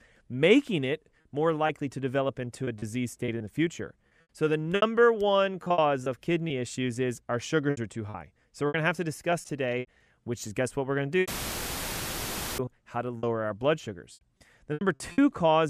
making it more likely to develop into a disease state in the future. So, the number one cause of kidney issues is our sugars are too high. So, we're gonna to have to discuss today, which is guess what we're gonna do, how to lower our blood sugars. The number two